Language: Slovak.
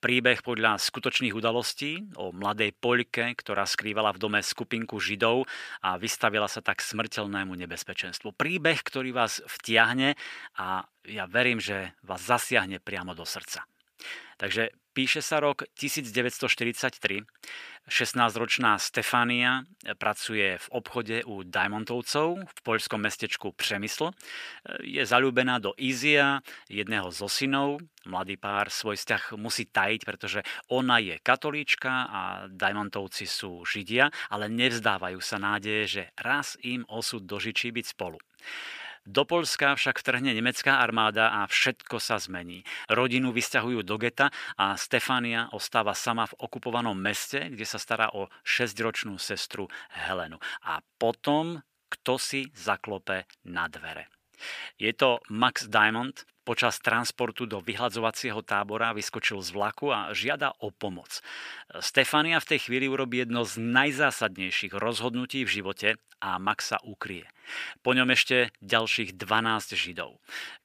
Príbeh podľa skutočných udalostí o mladej polike, ktorá skrývala v dome skupinku židov a vystavila sa tak smrteľnému nebezpečenstvu. Príbeh, ktorý vás vtiahne a ja verím, že vás zasiahne priamo do srdca. Takže píše sa rok 1943. 16-ročná Stefania pracuje v obchode u Dajmontovcov v poľskom mestečku Přemysl. Je zalúbená do Izia, jedného zo synov. Mladý pár svoj vzťah musí tajiť, pretože ona je katolíčka a Dajmontovci sú židia, ale nevzdávajú sa nádeje, že raz im osud dožičí byť spolu. Do Polska však vtrhne nemecká armáda a všetko sa zmení. Rodinu vysťahujú do geta a Stefania ostáva sama v okupovanom meste, kde sa stará o šesťročnú sestru Helenu. A potom kto si zaklope na dvere? Je to Max Diamond počas transportu do vyhľadzovacieho tábora vyskočil z vlaku a žiada o pomoc. Stefania v tej chvíli urobí jedno z najzásadnejších rozhodnutí v živote a Maxa ukrie. Po ňom ešte ďalších 12 židov.